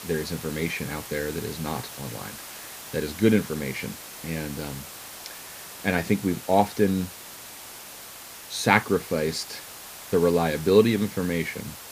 there is information out there that is not online, that is good information. And, um, and I think we've often sacrificed the reliability of information